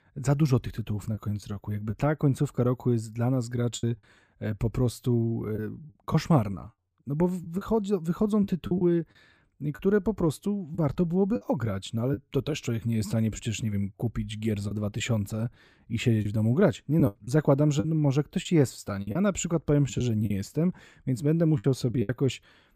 Za dużo tych tytułów na koniec roku. Jakby ta końcówka roku jest dla nas, graczy, po prostu koszmarna. No bo wychodzą, wychodzą tytuły, które po prostu warto byłoby ograć. No ale to też człowiek nie jest w stanie, przecież, nie wiem, kupić gier za 2000 i siedzieć w domu grać. Nie, no, zakładam, że może ktoś jest w stanie. Ja na przykład powiem szczerze, że nie jestem, więc będę musiał sobie jakoś